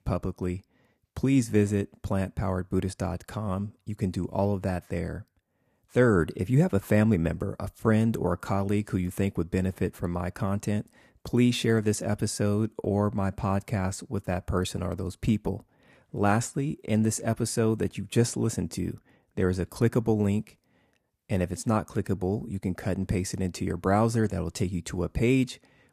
publicly, please visit plantpoweredbuddhist.com. You can do all of that there. Third, if you have a family member, a friend, or a colleague who you think would benefit from my content, please share this episode or my podcast with that person or those people. Lastly, in this episode that you've just listened to, there is a clickable link. And if it's not clickable, you can cut and paste it into your browser. That'll take you to a page